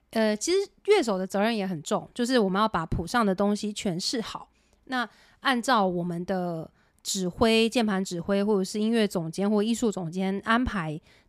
呃，其实乐手的责任也很重，就是我们要把谱上的东西诠释好。那按照我们的。指挥、键盘指挥，或者是音乐总监或艺术总监安排